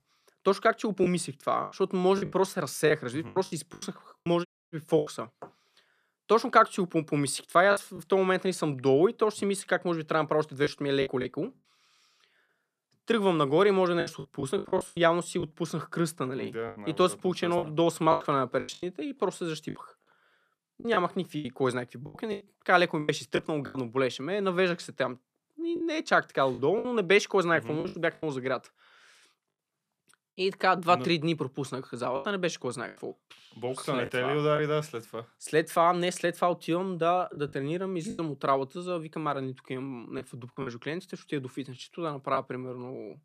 Точно как, че го помислих това, защото може би просто се разсеях, разбира, uh-huh. просто се изпуснах, може би, фокуса. Точно както си го помислих това, е, аз в този момент не съм долу и точно си мисля как може би трябва да направя още две ми е леко-леко. Тръгвам нагоре и може нещо отпуснах, просто явно си отпуснах кръста нали и, да, и то се получи едно долу смачкане на наперечените и просто се защипах. Нямах никакви кой знае какви болки, така леко ми беше изтръпнало, гадно болеше ме, навежах се там. И не чак така долу, но не беше кой знае какво, защото бях много за град. И така, два-три Но... дни пропуснах залата, не беше кой знае какво. Болката не това. те ли удари, да, след това? След това, не, след това отивам да, да тренирам, излизам от работа, за вика Мара, тук имам някаква им, дупка между клиентите, ще отида до фитнесчето да направя примерно